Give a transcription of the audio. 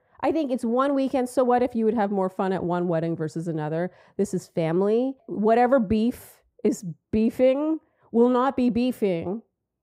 I think it's one weekend, so what if you would have more fun at one wedding versus another? This is family. Whatever beef is beefing will not be beefing.